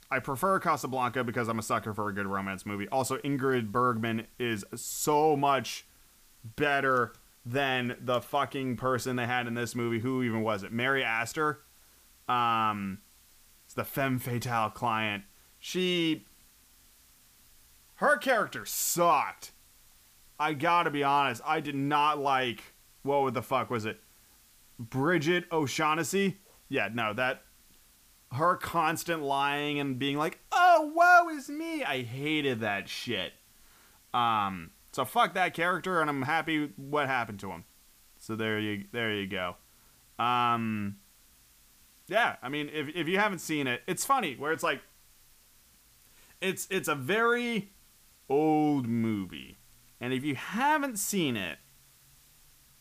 I prefer Casablanca because I'm a sucker for a good romance movie. Also Ingrid Bergman is so much better than the fucking person they had in this movie. Who even was it? Mary Astor. Um it's the femme fatale client. She her character sucked. I got to be honest. I did not like what the fuck was it? Bridget O'Shaughnessy. Yeah, no, that her constant lying and being like, "Oh, woe is me!" I hated that shit. Um, so fuck that character, and I'm happy what happened to him. So there you, there you go. Um, yeah, I mean, if if you haven't seen it, it's funny. Where it's like, it's it's a very old movie, and if you haven't seen it,